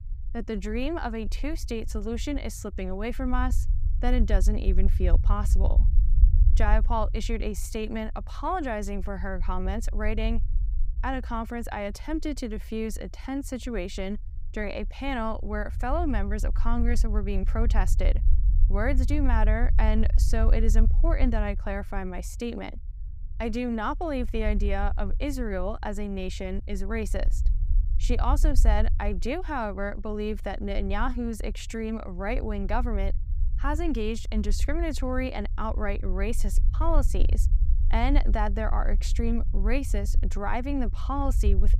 that the dream of a two state solution is slipping away from us, that it doesn't even feel possible. Jayapal issued a statement apologizing for her comments, writing, at a conference, I attempted to defuse a tense situation during a panel where fellow members of Congress were being protested. Words do matter, and so it is important that I clarify my statement. I do not believe the idea of Israel as a nation is racist. She also said, I do, however, believe that Netanyahu's extreme right wing government has engaged in discriminatory and outright racist policies and that there are extreme racists driving the policy